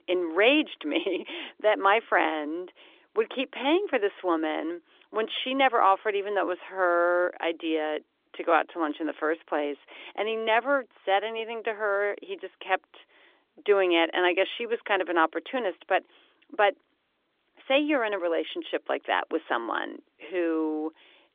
enraged me that my friend would keep paying for this woman when she never offered, even though it was her idea to go out to lunch in the first place. And he never said anything to her; he just kept doing it. And I guess she was kind of an opportunist. But, but say you're in a relationship like that with someone who